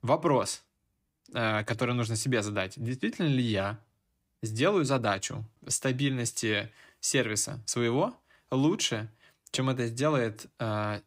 Вопрос, который нужно себе задать. Действительно ли я сделаю задачу стабильности сервиса своего лучше, чем это сделает